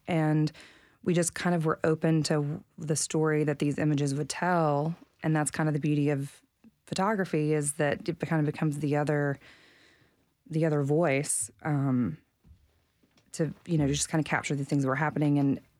And we just kind of were open to the story that these images would tell. And that's kind of the beauty of photography is that it kind of becomes the other, the other voice, um, to you know, just kind of capture the things that were happening, and